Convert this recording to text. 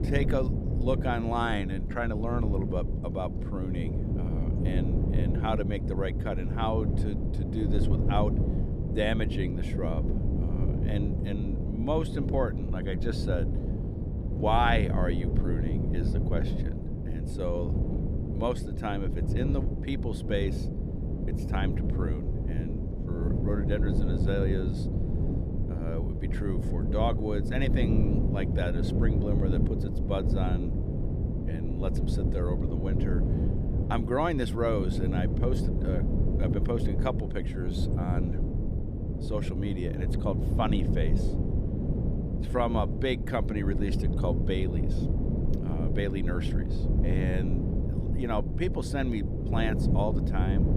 take a look online and try to learn a little bit about pruning uh, and and how to make the right cut and how to to do this without damaging the shrub uh, and and most important like i just said why are you pruning is the question and so m- most of the time if it's in the people space it's time to prune and for rhododendrons and azaleas uh, it would be true for dogwoods, anything like that—a spring bloomer that puts its buds on and lets them sit there over the winter. I'm growing this rose, and I posted—I've uh, been posting a couple pictures on social media, and it's called Funny Face. It's from a big company released it called Bailey's uh, Bailey Nurseries, and you know people send me plants all the time.